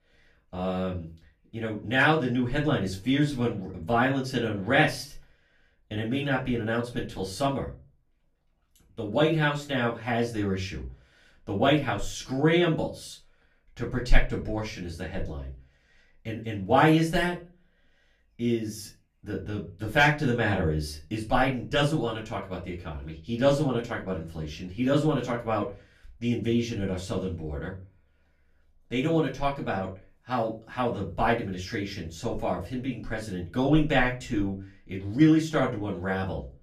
Um, you know, now the new headline is fears of un- violence and unrest, and it may not be an announcement till summer. The White House now has their issue. The White House scrambles to protect abortion is the headline. And, and why is that? Is the, the, the fact of the matter is is Biden doesn't want to talk about the economy. He doesn't want to talk about inflation. He doesn't want to talk about the invasion at our southern border. They don't want to talk about how how the Biden administration so far of him being president going back to it really started to unravel.